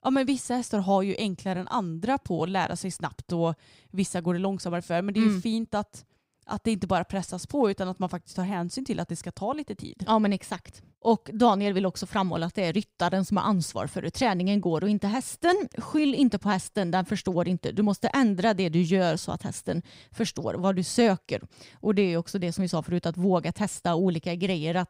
Ja, men vissa hästar har ju enklare än andra på att lära sig snabbt och vissa går det långsammare för. Men det är ju mm. fint att, att det inte bara pressas på utan att man faktiskt tar hänsyn till att det ska ta lite tid. Ja men exakt. Och Daniel vill också framhålla att det är ryttaren som har ansvar för hur träningen går och inte hästen. Skyll inte på hästen, den förstår inte. Du måste ändra det du gör så att hästen förstår vad du söker. Och det är också det som vi sa förut, att våga testa olika grejer.